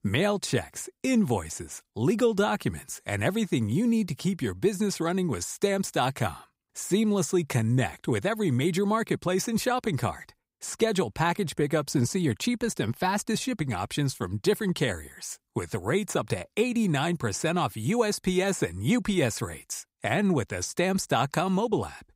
Mail checks, invoices, legal documents, and everything you need to keep your business running with Stamps.com seamlessly connect with every major marketplace and shopping cart. Schedule package pickups and see your cheapest and fastest shipping options from different carriers with rates up to 89% off USPS and UPS rates. And with the stamps.com mobile app,